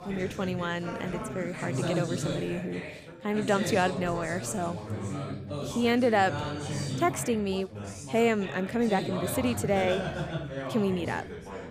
when you're 21 and it's very hard to get over somebody who kind of dumps you out of nowhere. So he ended up texting me, Hey, I'm, I'm coming back into the city today. Can we meet up?